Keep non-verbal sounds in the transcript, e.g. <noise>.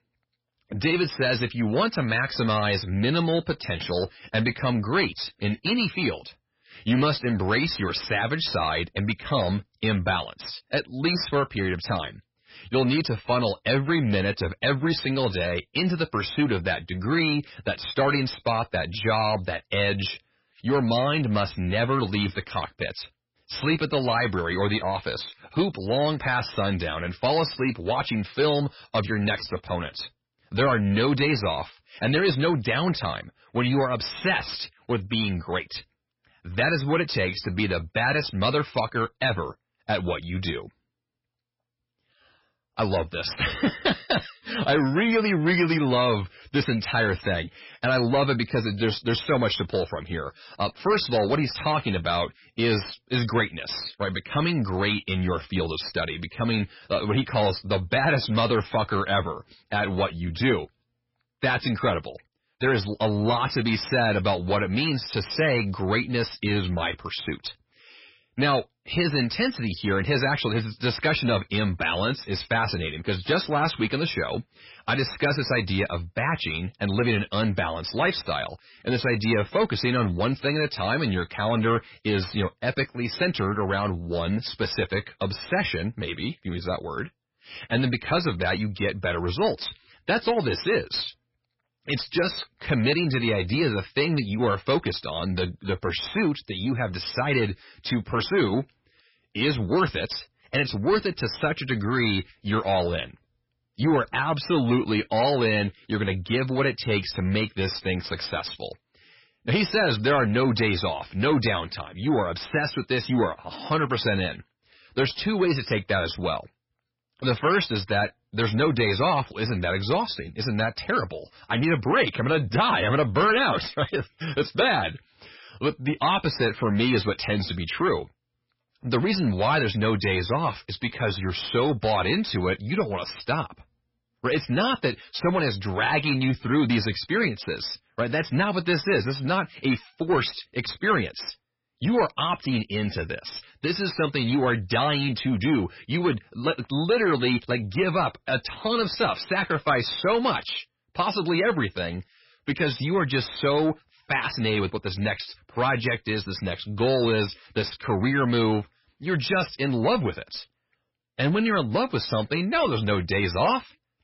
David says if you want to maximize minimal potential and become great in any field, you must embrace your savage side and become imbalanced, at least for a period of time. You'll need to funnel every minute of every single day into the pursuit of that degree, that starting spot, that job, that edge. Your mind must never leave the cockpit. Sleep at the library or the office, hoop long past sundown, and fall asleep watching film of your next opponent. There are no days off, and there is no downtime when you are obsessed with being great. That is what it takes to be the baddest motherfucker ever at what you do. I love this. <laughs> I really, really love this entire thing. And I love it because it, there's, there's so much to pull from here. Uh, first of all, what he's talking about is, is greatness, right? Becoming great in your field of study, becoming uh, what he calls the baddest motherfucker ever at what you do. That's incredible. There is a lot to be said about what it means to say greatness is my pursuit now his intensity here and his actual his discussion of imbalance is fascinating because just last week on the show i discussed this idea of batching and living an unbalanced lifestyle and this idea of focusing on one thing at a time and your calendar is you know epically centered around one specific obsession maybe if you use that word and then because of that you get better results that's all this is it's just committing to the idea the thing that you are focused on, the, the pursuit that you have decided to pursue is worth it. And it's worth it to such a degree, you're all in. You are absolutely all in. You're going to give what it takes to make this thing successful. Now, he says there are no days off, no downtime. You are obsessed with this, you are 100% in. There's two ways to take that as well the first is that there's no days off isn't that exhausting isn't that terrible i need a break i'm gonna die i'm gonna burn out right? that's bad but the opposite for me is what tends to be true the reason why there's no days off is because you're so bought into it you don't want to stop Right? it's not that someone is dragging you through these experiences right that's not what this is this is not a forced experience you are opting into this. This is something you are dying to do. You would li- literally like give up a ton of stuff, sacrifice so much, possibly everything, because you are just so fascinated with what this next project is, this next goal is, this career move, you're just in love with it. And when you're in love with something, no there's no days off.